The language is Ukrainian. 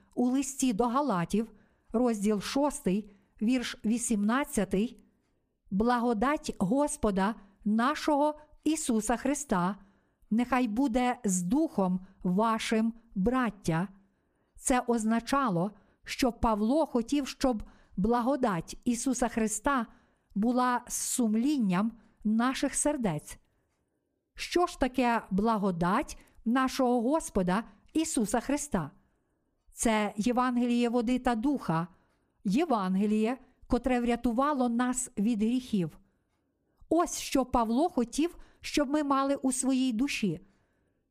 у листі до галатів, Розділ 6, вірш 18. Благодать Господа, нашого Ісуса Христа, нехай буде з Духом вашим, браття. Це означало, що Павло хотів, щоб благодать Ісуса Христа була з сумлінням наших сердець. Що ж таке благодать нашого Господа Ісуса Христа? Це Євангеліє води та духа, Євангеліє, котре врятувало нас від гріхів. Ось що Павло хотів, щоб ми мали у своїй душі.